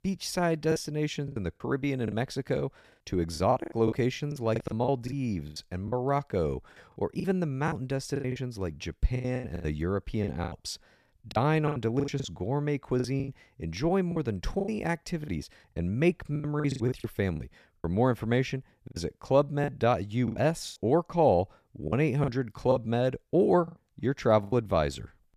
beachside destinations in the Caribbean and Mexico to exotic locations like the Maldives and Morocco, or even the mountain destinations like Japan and the European Alps. Dine on delicious gourmet cuisine, enjoy more than 20 activities, and make memories with your family. For more information, visit clubmed.us or call 1-800-clubmed or your travel advisor.